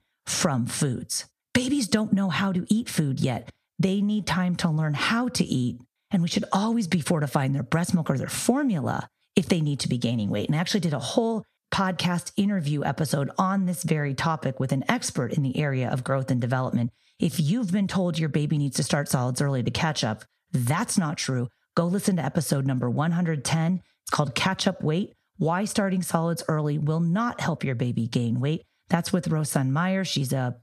from foods. Babies don't know how to eat food yet. They need time to learn how to eat. And we should always be fortifying their breast milk or their formula if they need to be gaining weight. And I actually did a whole podcast interview episode on this very topic with an expert in the area of growth and development. If you've been told your baby needs to start solids early to catch up, that's not true. Go listen to episode number 110. It's called Catch Up Weight. Why Starting Solids Early Will Not Help Your Baby Gain Weight? That's with Rosanne Meyer. She's a